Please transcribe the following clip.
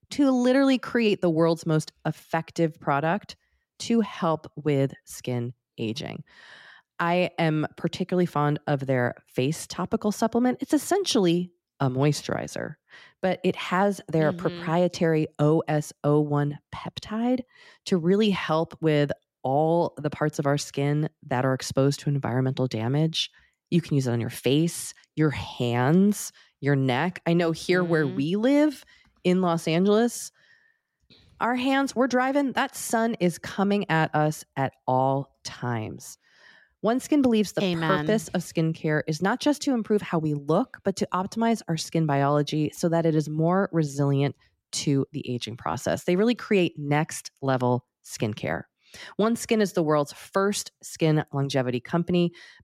to literally create the world's most effective product to help with skin aging. I am particularly fond of their face topical supplement. It's essentially a moisturizer, but it has their mm-hmm. proprietary OS01 peptide to really help with all the parts of our skin that are exposed to environmental damage you can use it on your face, your hands, your neck. I know here mm-hmm. where we live in Los Angeles. Our hands, we're driving, that sun is coming at us at all times. One skin believes the Amen. purpose of skincare is not just to improve how we look, but to optimize our skin biology so that it is more resilient to the aging process. They really create next level skincare. OneSkin is the world's first skin longevity company.